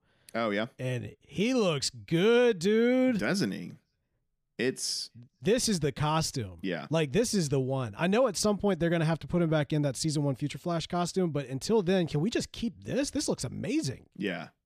Oh yeah, and he looks good, dude. Doesn't he? It's this is the costume. Yeah. Like this is the one. I know at some point they're going to have to put him back in that season 1 Future Flash costume, but until then, can we just keep this? This looks amazing. Yeah.